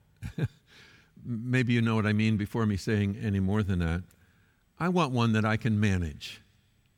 Maybe you know what I mean before me saying any more than that. I want one that I can manage